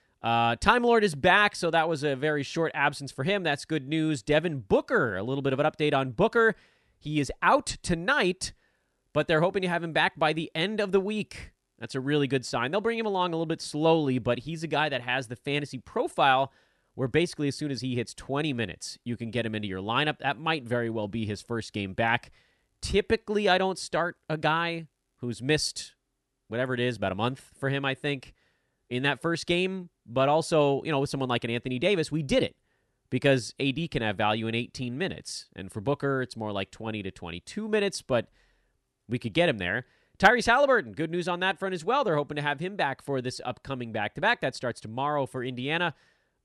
Uh, Time Lord is back, so that was a very short absence for him. That's good news. Devin Booker, a little bit of an update on Booker. He is out tonight, but they're hoping to have him back by the end of the week. That's a really good sign. They'll bring him along a little bit slowly, but he's a guy that has the fantasy profile where basically as soon as he hits 20 minutes, you can get him into your lineup. That might very well be his first game back. Typically, I don't start a guy who's missed whatever it is, about a month for him, I think, in that first game, but also, you know, with someone like an Anthony Davis, we did it because AD can have value in 18 minutes. And for Booker, it's more like 20 to 22 minutes, but we could get him there. Tyrese Halliburton. Good news on that front as well. They're hoping to have him back for this upcoming back-to-back that starts tomorrow for Indiana. Uh,